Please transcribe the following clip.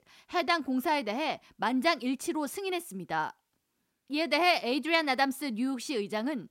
해당 공사에 대해 만장일치로 승인했습니다. 이에 대해 에이드리안 아담스 뉴욕시 의장은